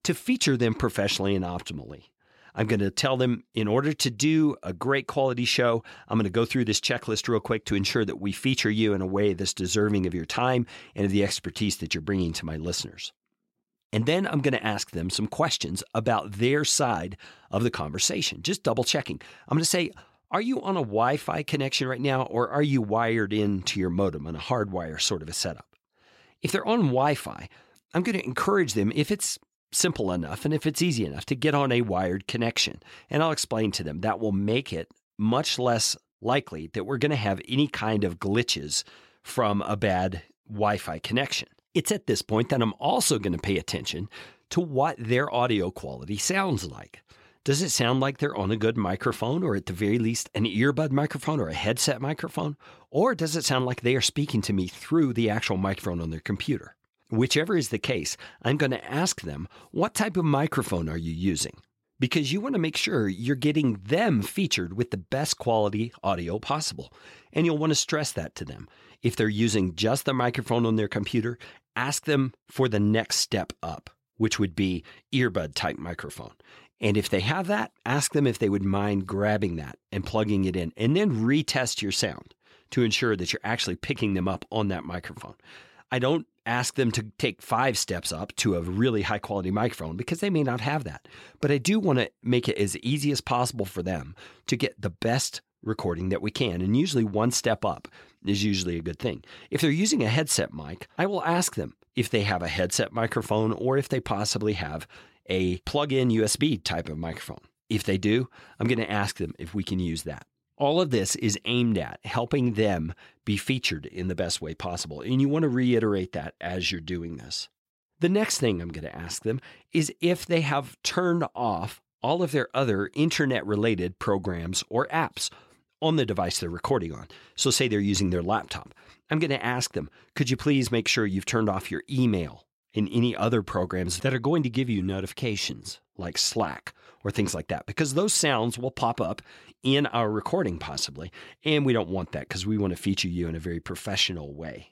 to feature them professionally and optimally. I'm going to tell them in order to do a great quality show, I'm going to go through this checklist real quick to ensure that we feature you in a way that's deserving of your time and of the expertise that you're bringing to my listeners. And then I'm going to ask them some questions about their side of the conversation. Just double checking. I'm going to say, are you on a Wi-Fi connection right now? Or are you wired into your modem on a hardwire sort of a setup? If they're on Wi-Fi, I'm going to encourage them if it's, Simple enough, and if it's easy enough to get on a wired connection. And I'll explain to them that will make it much less likely that we're going to have any kind of glitches from a bad Wi Fi connection. It's at this point that I'm also going to pay attention to what their audio quality sounds like. Does it sound like they're on a good microphone, or at the very least an earbud microphone or a headset microphone? Or does it sound like they are speaking to me through the actual microphone on their computer? Whichever is the case, I'm going to ask them, what type of microphone are you using? Because you want to make sure you're getting them featured with the best quality audio possible. And you'll want to stress that to them. If they're using just the microphone on their computer, ask them for the next step up, which would be earbud type microphone. And if they have that, ask them if they would mind grabbing that and plugging it in and then retest your sound to ensure that you're actually picking them up on that microphone. I don't. Ask them to take five steps up to a really high quality microphone because they may not have that. But I do want to make it as easy as possible for them to get the best recording that we can. And usually, one step up is usually a good thing. If they're using a headset mic, I will ask them if they have a headset microphone or if they possibly have a plug in USB type of microphone. If they do, I'm going to ask them if we can use that. All of this is aimed at helping them be featured in the best way possible. And you want to reiterate that as you're doing this. The next thing I'm going to ask them is if they have turned off all of their other internet related programs or apps on the device they're recording on. So say they're using their laptop. I'm going to ask them, could you please make sure you've turned off your email? In any other programs that are going to give you notifications like Slack or things like that, because those sounds will pop up in our recording possibly, and we don't want that because we want to feature you in a very professional way.